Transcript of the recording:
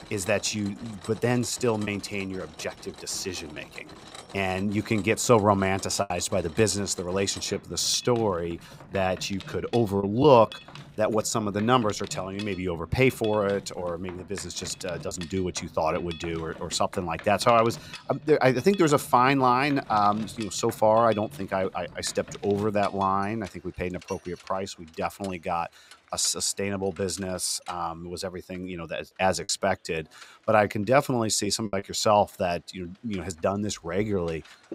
is that you but then still maintain your objective decision making and you can get so romanticized by the business the relationship the story that you could overlook that what some of the numbers are telling you maybe you overpay for it or maybe the business just uh, doesn't do what you thought it would do or, or something like that so i was i, I think there's a fine line um, you know so far i don't think I, I i stepped over that line i think we paid an appropriate price we definitely got a sustainable business um, it was everything you know that as, as expected but i can definitely see somebody like yourself that you know, you know has done this regularly